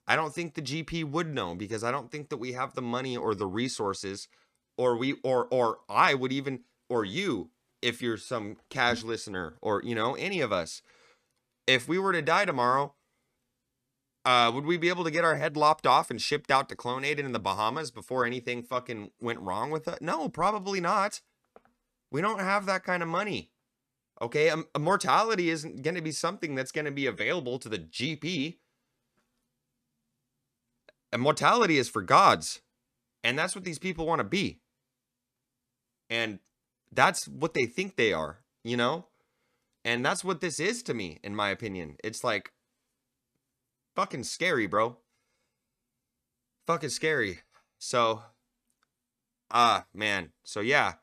I don't think the GP would know because I don't think that we have the money or the resources or we or or I would even or you if you're some cash listener or, you know, any of us. If we were to die tomorrow. Uh, would we be able to get our head lopped off and shipped out to clone aid in the Bahamas before anything fucking went wrong with it? No, probably not. We don't have that kind of money. Okay, a, a mortality isn't going to be something that's going to be available to the GP. And mortality is for gods. And that's what these people want to be. And that's what they think they are, you know? And that's what this is to me, in my opinion. It's like fucking scary, bro. Fucking scary. So ah uh, man. So yeah,